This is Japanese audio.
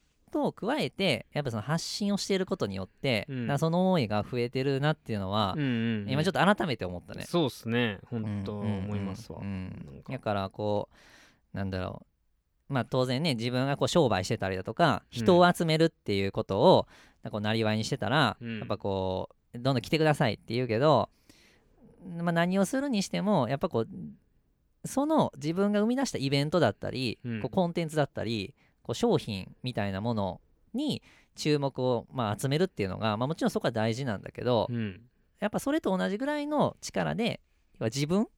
と加えてやっぱその発信をしていることによって、うん、その思いが増えてるなっていうのは、うんうんうん、今ちょっと改めて思ったねそうですね本当思いますわだ、うんうんうん、か,からこうなんだろうまあ当然ね自分がこう商売してたりだとか人を集めるっていうことをなりわいにしてたら、うん、やっぱこうどんどん来てくださいって言うけどまあ、何をするにしてもやっぱこうその自分が生み出したイベントだったり、うん、こうコンテンツだったりこう商品みたいなものに注目を、まあ、集めるっていうのが、まあ、もちろんそこは大事なんだけど、うん、やっぱそれと同じぐらいの力で要は自分